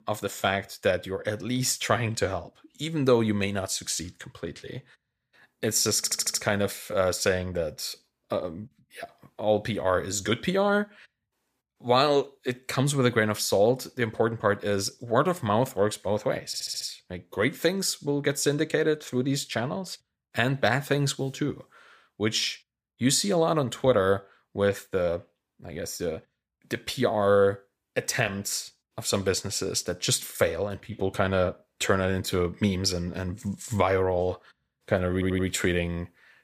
of the fact that you're at least trying to help, even though you may not succeed completely. It's just kind of uh, saying that um, yeah, all PR is good PR while it comes with a grain of salt the important part is word of mouth works both ways like great things will get syndicated through these channels and bad things will too which you see a lot on twitter with the i guess the, the pr attempts of some businesses that just fail and people kind of turn it into memes and, and viral kind of retreating